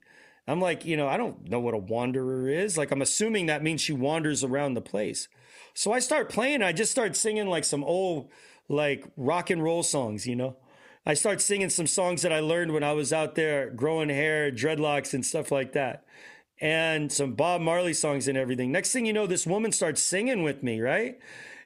I'm like, you know, I don't know what a wanderer is. Like, I'm assuming that means she wanders around the place. So I start playing. I just start singing like some old, like rock and roll songs, you know? I start singing some songs that I learned when I was out there growing hair, dreadlocks, and stuff like that, and some Bob Marley songs and everything. Next thing you know, this woman starts singing with me, right?